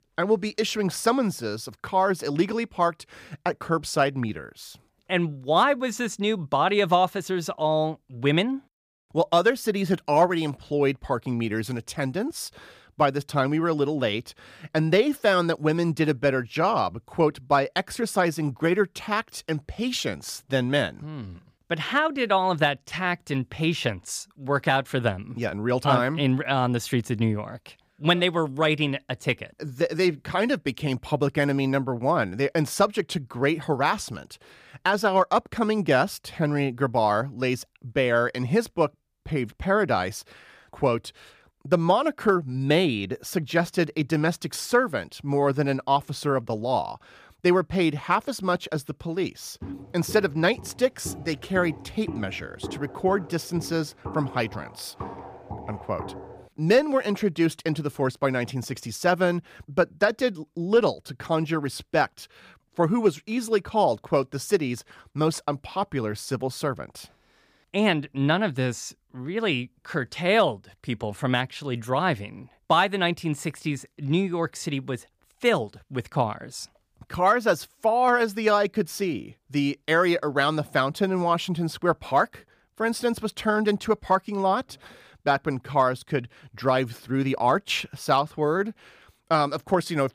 and will be issuing summonses of cars illegally parked at curbside meters. and why was this new body of officers all women? well, other cities had already employed parking meters in attendance by this time we were a little late, and they found that women did a better job, quote, by exercising greater tact and patience than men. Hmm. But how did all of that tact and patience work out for them? Yeah, in real time? On, in, on the streets of New York, when they were writing a ticket. They, they kind of became public enemy number one, they, and subject to great harassment. As our upcoming guest, Henry Grabar, lays bare in his book, Paved Paradise, quote, the moniker "maid" suggested a domestic servant more than an officer of the law. They were paid half as much as the police. Instead of nightsticks, they carried tape measures to record distances from hydrants. Unquote. Men were introduced into the force by 1967, but that did little to conjure respect. For who was easily called "quote the city's most unpopular civil servant." and none of this really curtailed people from actually driving by the 1960s new york city was filled with cars cars as far as the eye could see the area around the fountain in washington square park for instance was turned into a parking lot back when cars could drive through the arch southward um, of course you know if